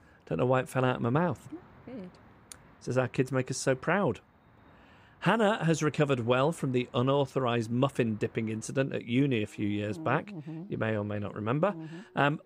Don't know why it fell out of my mouth. No, weird. It says our kids make us so proud. Hannah has recovered well from the unauthorized muffin dipping incident at uni a few years mm-hmm. back. You may or may not remember. Mm-hmm. Um,